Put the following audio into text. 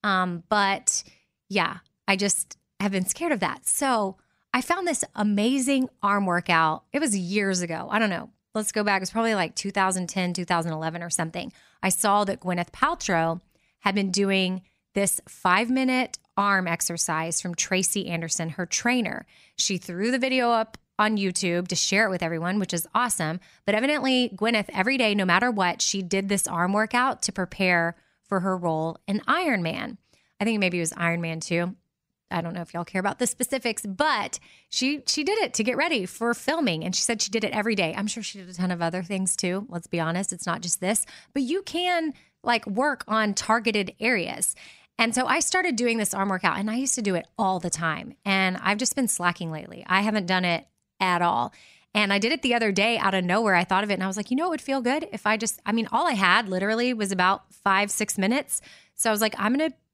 um, but yeah i just have been scared of that so i found this amazing arm workout it was years ago i don't know let's go back it's probably like 2010 2011 or something i saw that gwyneth paltrow had been doing this five minute arm exercise from tracy anderson her trainer she threw the video up on youtube to share it with everyone which is awesome but evidently gwyneth every day no matter what she did this arm workout to prepare for her role in iron man i think maybe it was iron man 2 i don't know if y'all care about the specifics but she she did it to get ready for filming and she said she did it every day i'm sure she did a ton of other things too let's be honest it's not just this but you can like work on targeted areas and so i started doing this arm workout and i used to do it all the time and i've just been slacking lately i haven't done it at all and i did it the other day out of nowhere i thought of it and i was like you know it would feel good if i just i mean all i had literally was about five six minutes so i was like i'm gonna